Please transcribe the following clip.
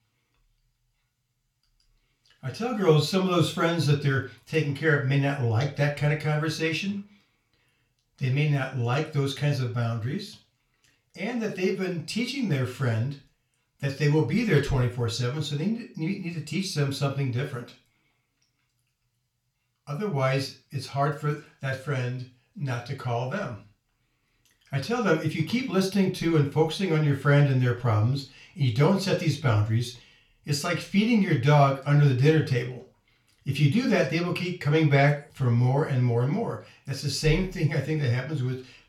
I tell girls some of those friends that they're taking care of may not like that kind of conversation. They may not like those kinds of boundaries, and that they've been teaching their friend that they will be there 24 7, so they need to teach them something different. Otherwise, it's hard for that friend not to call them. I tell them if you keep listening to and focusing on your friend and their problems, and you don't set these boundaries, it's like feeding your dog under the dinner table. If you do that, they will keep coming back for more and more and more. That's the same thing I think that happens with,